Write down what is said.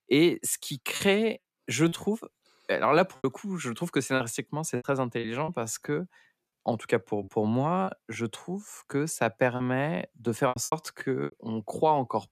Et ce qui crée, je trouve, alors là pour le coup, je trouve que scénaristiquement, c'est très intelligent parce que... En tout cas pour, pour moi, je trouve que ça permet de faire en sorte que on croit encore